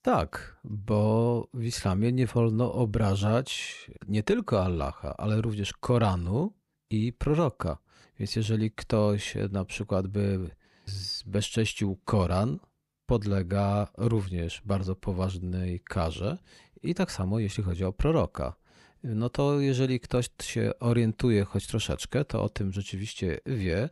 Tak, bo w islamie nie wolno obrażać nie tylko Allaha, ale również Koranu i proroka. Więc jeżeli ktoś na przykład by. Zbezczęścił Koran, podlega również bardzo poważnej karze, i tak samo, jeśli chodzi o proroka. No to, jeżeli ktoś się orientuje choć troszeczkę, to o tym rzeczywiście wie,